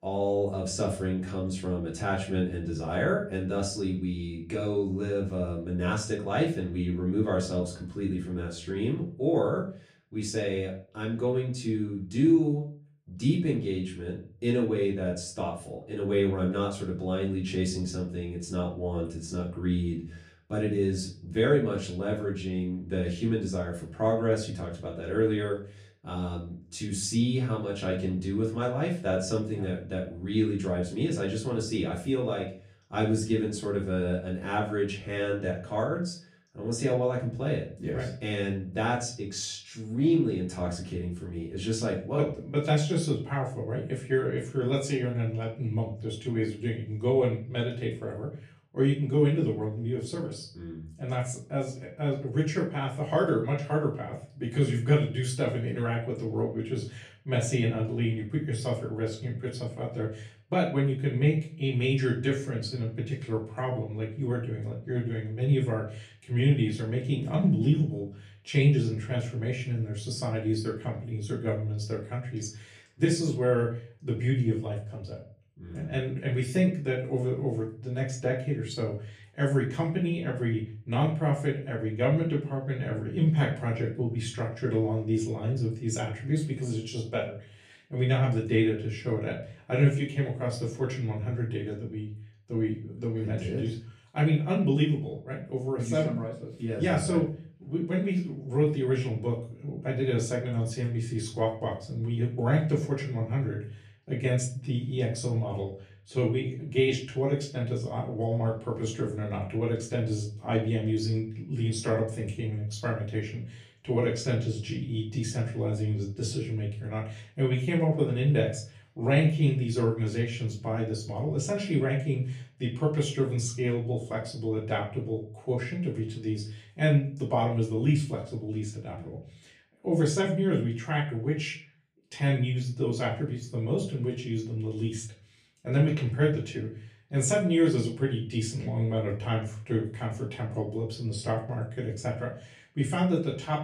all of suffering comes from attachment and desire. And thusly, we go live a monastic life and we remove ourselves completely from that stream. Or we say, I'm going to do deep engagement in a way that's thoughtful, in a way where I'm not sort of blindly chasing something. It's not want, it's not greed. But it is very much leveraging the human desire for progress. You talked about that earlier. Um, to see how much I can do with my life. That's something yeah. that that really drives me is I just want to see. I feel like I was given sort of a, an average hand at cards. I want to see how well I can play it.. Yes. Right. And that's extremely intoxicating for me. It's just like, whoa, but, but that's just as powerful, right? If're you're, if you're let's say you're an enlightened monk, there's two ways of doing it. You can go and meditate forever or you can go into the world and be of service mm. and that's as, as a richer path a harder much harder path because you've got to do stuff and interact with the world which is messy and ugly and you put yourself at risk and you put stuff out there but when you can make a major difference in a particular problem like you are doing like you're doing many of our communities are making unbelievable changes and transformation in their societies their companies their governments their countries this is where the beauty of life comes out Mm. and and we think that over over the next decade or so every company every nonprofit every government department every impact project will be structured along these lines of these attributes because it's just better and we now have the data to show it I, I don't know if you came across the fortune 100 data that we that we that we I mentioned was, I mean unbelievable right over a Would seven you summarize those? Yeah, yeah so we, when we wrote the original book I did a segment on CNBC squawk box and we ranked the fortune 100 Against the EXO model. So we gauged to what extent is Walmart purpose driven or not? To what extent is IBM using lean startup thinking and experimentation? To what extent is GE decentralizing decision making or not? And we came up with an index ranking these organizations by this model, essentially ranking the purpose driven, scalable, flexible, adaptable quotient of each of these. And the bottom is the least flexible, least adaptable. Mm-hmm. Over seven years, we tracked which. 10 used those attributes the most and which used them the least and then we compared the two and seven years is a pretty decent long amount of time for, to account for temporal blips in the stock market etc we found that the top